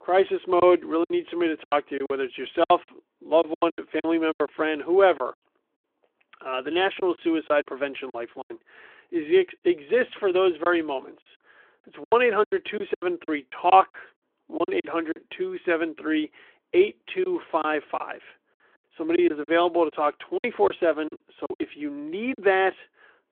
crisis mode, really need somebody to talk to, you, whether it's yourself, loved one, family member, friend, whoever. Uh, the National Suicide Prevention Lifeline is ex- exists for those very moments. It's 1 800 273 TALK, 1 800 273 8255. Somebody is available to talk 24 7. So if you need that,